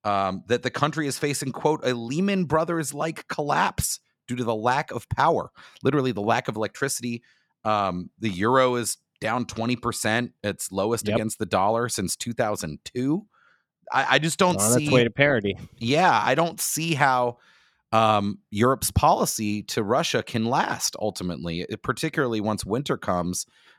um, that the country is facing quote a lehman brothers like collapse due to the lack of power literally the lack of electricity um, the euro is down twenty percent. It's lowest yep. against the dollar since two thousand two. I, I just don't well, see that's way to parody. Yeah, I don't see how um, Europe's policy to Russia can last ultimately. It, particularly once winter comes,